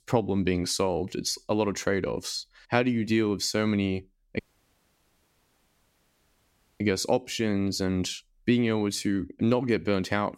problem being solved it's a lot of trade-offs how do you deal with so many, I guess, options and being able to not get burnt out